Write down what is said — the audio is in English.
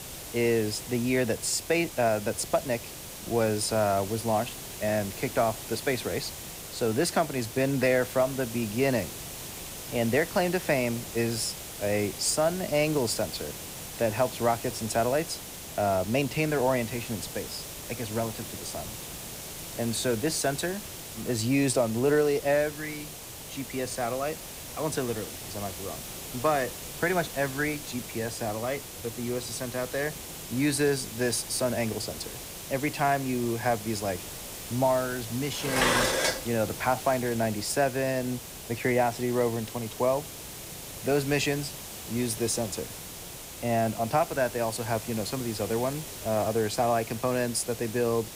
is the year that space uh, that Sputnik was uh, was launched and kicked off the space race. So this company's been there from the beginning, and their claim to fame is a sun angle sensor that helps rockets and satellites uh, maintain their orientation in space, I guess, relative to the sun. And so this sensor is used on literally every GPS satellite. I won't say literally because I might be wrong, but pretty much every GPS satellite that the US has sent out there uses this sun angle sensor. Every time you have these like Mars missions, you know, the Pathfinder in 97, the Curiosity rover in 2012, those missions use this sensor. And on top of that, they also have, you know, some of these other ones, uh, other satellite components that they build.